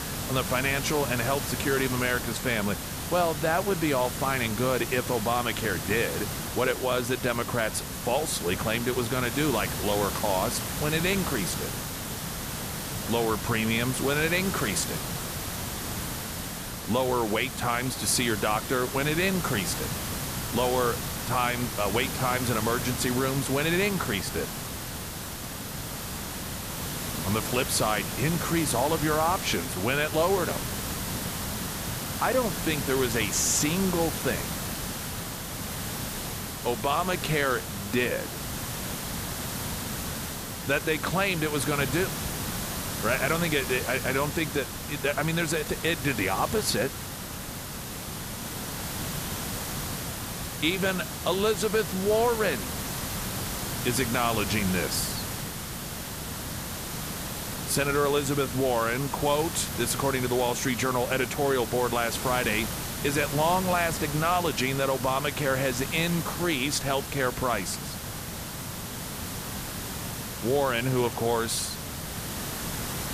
on the financial and health security of america's family well that would be all fine and good if obamacare did what it was that democrats falsely claimed it was going to do like lower cost when it increased it lower premiums when it increased it lower wait times to see your doctor when it increased it lower time uh, wait times in emergency rooms when it increased it. On the flip side, increase all of your options when it lowered them. I don't think there was a single thing Obamacare did that they claimed it was going to do, right? I don't think it, it, I, I don't think that it, I mean there's a th- it did the opposite. Even Elizabeth Warren is acknowledging this. Senator Elizabeth Warren, quote, this according to the Wall Street Journal editorial board last Friday, is at long last acknowledging that Obamacare has increased health care prices. Warren, who, of course,